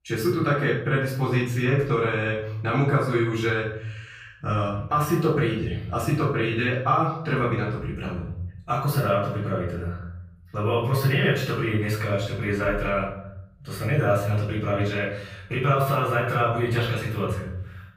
Čiže sú tu také predispozície, ktoré nám ukazujú, že asi to príde, asi to príde a treba byť na to pripravený. Ako sa dá na to pripraviť teda? Lebo proste neviem, či to príde dneska, či to príde zajtra. To sa nedá asi na to pripraviť, že priprav sa, zajtra bude ťažká situácia.